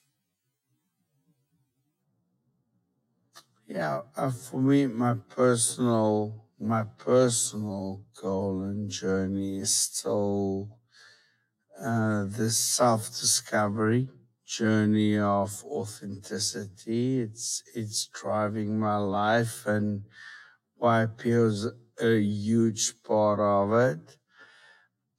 Yeah. For me, my personal my personal goal and journey is still uh, this self discovery journey of authenticity. It's, it's driving my life, and YPO is a huge part of it.